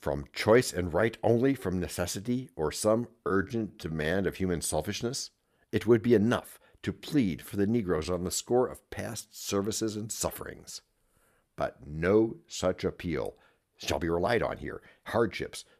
from choice and right only from necessity or some urgent demand of human selfishness, it would be enough to plead for the Negroes on the score of past services and sufferings. But no such appeal shall be relied on here. Hardships,